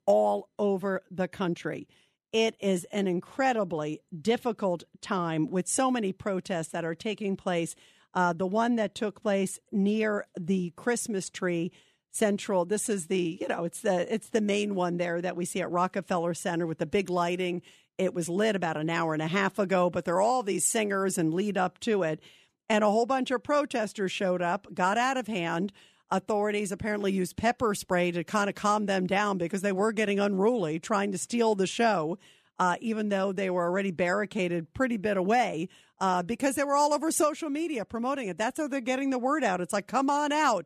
all over the country. It is an incredibly difficult time with so many protests that are taking place. Uh, the one that took place near the christmas tree central this is the you know it's the it 's the main one there that we see at Rockefeller Center with the big lighting. It was lit about an hour and a half ago, but there are all these singers and lead up to it and a whole bunch of protesters showed up, got out of hand authorities apparently used pepper spray to kind of calm them down because they were getting unruly trying to steal the show uh, even though they were already barricaded pretty bit away uh, because they were all over social media promoting it that's how they're getting the word out it's like come on out